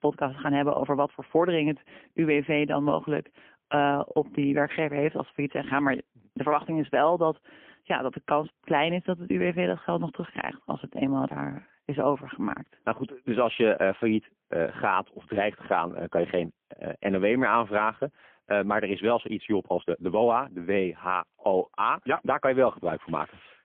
te gaan hebben over wat voor vordering het UWV dan mogelijk uh, op die werkgever heeft als het failliet zijn gaan. Maar de verwachting is wel dat, ja, dat de kans klein is dat het UWV dat geld nog terugkrijgt als het eenmaal daar is overgemaakt. Nou goed, Dus als je uh, failliet uh, gaat of dreigt te gaan, uh, kan je geen uh, NOW meer aanvragen. Uh, maar er is wel zoiets op als de, de WOA, de WHOA. Ja. Daar kan je wel gebruik van maken.